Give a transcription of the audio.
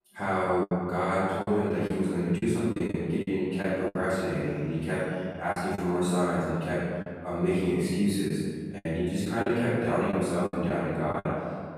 how God told him that he was going to do something, and Gideon kept procrastinating and he kept asking for more signs and kept um, making excuses and he just kind of kept doubting himself and doubting God.